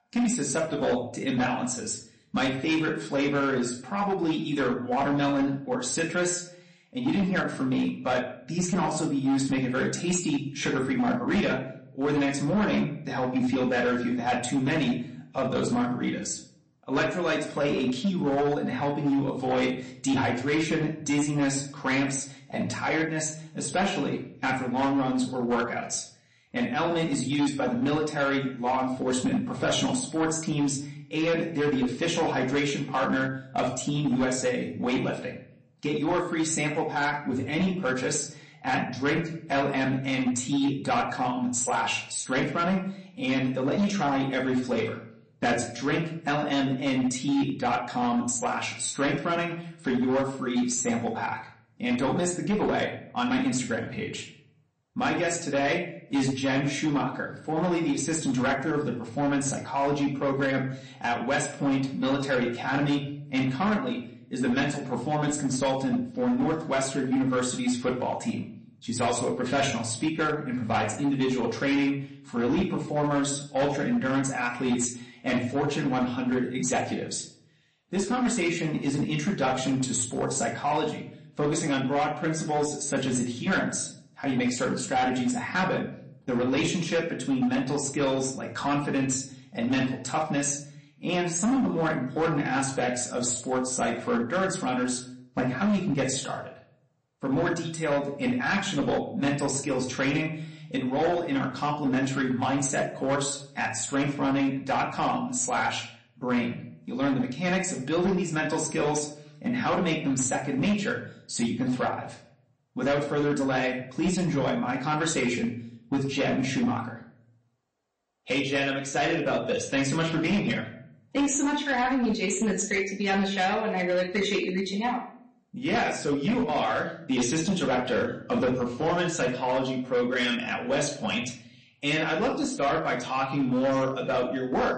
can be susceptible to imbalances. My favorite flavor is probably either watermelon or citrus. And you didn't hear it from me, but these can also be used to make a very tasty sugar free margarita or the next morning to help you feel better if you've had too many of those margaritas. Electrolytes play a key role in helping you avoid dehydration, dizziness, cramps, and tiredness, especially after long runs or workouts. An element is used by the military, law enforcement, professional sports teams, and they're the official hydration partner of Team USA weightlifting. Get your free sample pack with any purchase at drinklmnt.com/strengthrunning and they'll let you try every flavor. That's drinklmnt.com slash strengthrunning for your free sample pack. And don't miss the giveaway on my Instagram page. My guest today is Jen Schumacher, formerly the assistant director of the performance psychology program at West Point Military Academy, and currently is the mental performance consultant for Northwestern University's football team. She's also a professional speaker and provides individual training for elite performers, ultra endurance athletes, and Fortune 100 executives. This conversation is an introduction to sports psychology, focusing on broad principles such as adherence, how do you make certain strategies a habit, the relationship between mental skills like confidence and mental toughness, and some of the more important aspects of sports psych for endurance runners, like how you can get started. For more detailed and actionable mental skills training, enroll in our complimentary mindset course at strengthrunning.com/brain. You'll learn the mechanics of building these mental skills and how to make them second nature so you can thrive. Without further delay, please enjoy my conversation with Jen Schumacher. Hey Jen, I'm excited about this. Thanks so much for being here. Thanks so much for having me, Jason. It's great to be on the show and I really appreciate you reaching out. Yeah, so you are the assistant director of the performance psychology program at West Point. And I'd love to start by talking more about your